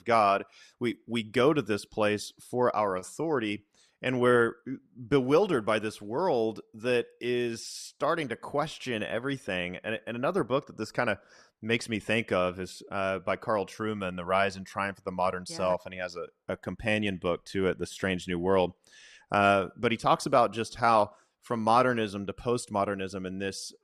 God, we we go to this place for our authority and we're bewildered by this world that is starting to question everything. And, and another book that this kind of makes me think of is uh, by Carl Truman, The Rise and Triumph of the Modern yeah. Self. And he has a, a companion book to it, The Strange New World. Uh, but he talks about just how from modernism to postmodernism in this uh,